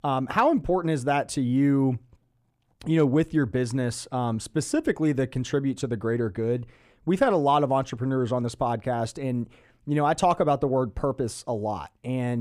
Um, how important is that to you? You know, with your business um, specifically, the contribute to the greater good. We've had a lot of entrepreneurs on this podcast, and you know I talk about the word purpose a lot.